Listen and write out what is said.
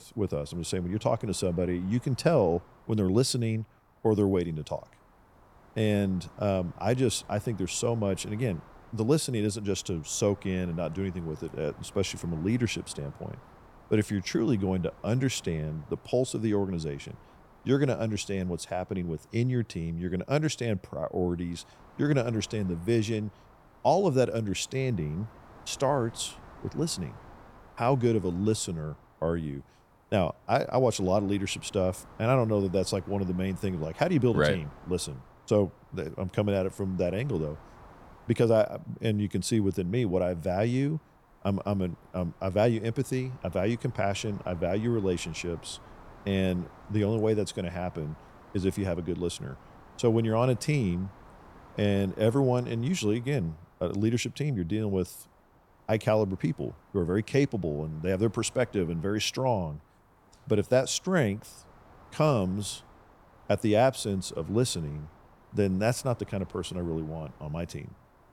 with us. I'm just saying when you're talking to somebody, you can tell when they're listening or they're waiting to talk. And um, I just I think there's so much. And again, the listening isn't just to soak in and not do anything with it, especially from a leadership standpoint. But if you're truly going to understand the pulse of the organization you're going to understand what's happening within your team you're going to understand priorities you're going to understand the vision all of that understanding starts with listening how good of a listener are you now i, I watch a lot of leadership stuff and i don't know that that's like one of the main things like how do you build a right. team listen so th- i'm coming at it from that angle though because i and you can see within me what i value i'm i'm a um, i am i am value empathy i value compassion i value relationships and the only way that's going to happen is if you have a good listener. So, when you're on a team and everyone, and usually again, a leadership team, you're dealing with high caliber people who are very capable and they have their perspective and very strong. But if that strength comes at the absence of listening, then that's not the kind of person I really want on my team.